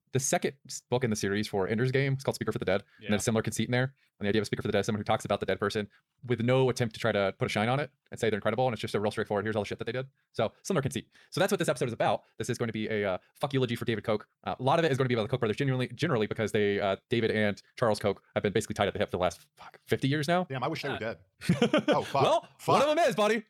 the second book in the series for Ender's Game is called Speaker for the Dead. Yeah. and then a similar conceit in there and the idea of a speaker for the dead someone who talks about the dead person with no attempt to try to put a shine on it and say they're incredible and it's just a real straightforward here's all the shit that they did so similar conceit so that's what this episode is about this is going to be a uh, fuck eulogy for david koch uh, a lot of it is going to be about the koch brothers genuinely generally because they uh, david and charles koch have been basically tied at the hip for the last Fifty years now. Damn, I wish they uh. were dead. oh, fuck. well, fuck. one of them is, buddy.